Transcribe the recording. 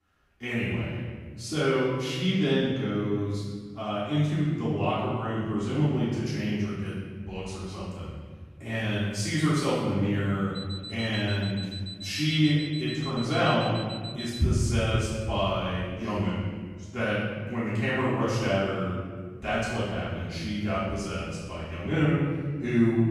anyway, so she then goes uh, into the locker room, presumably to change or get books or something and sees herself in the mirror and she it turns out is possessed by young-un that when the camera rushed at her that's what happened she got possessed by young-un who